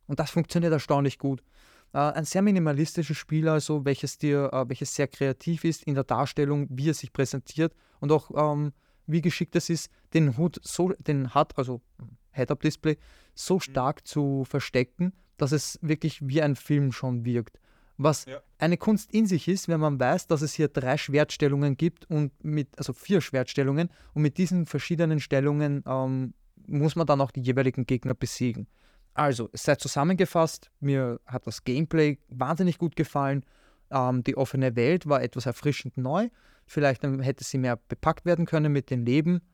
Und das funktioniert erstaunlich gut. Äh, ein sehr minimalistisches Spiel, also welches, dir, äh, welches sehr kreativ ist in der Darstellung, wie er sich präsentiert und auch ähm, wie geschickt es ist, den Hut so den Hut, also Head-Up-Display, so stark mhm. zu verstecken, dass es wirklich wie ein Film schon wirkt. Was ja. eine Kunst in sich ist, wenn man weiß, dass es hier drei Schwertstellungen gibt und mit, also vier Schwertstellungen, und mit diesen verschiedenen Stellungen. Ähm, muss man dann auch die jeweiligen Gegner besiegen. Also, es sei zusammengefasst, mir hat das Gameplay wahnsinnig gut gefallen. Ähm, die offene Welt war etwas erfrischend neu. Vielleicht hätte sie mehr bepackt werden können mit dem Leben.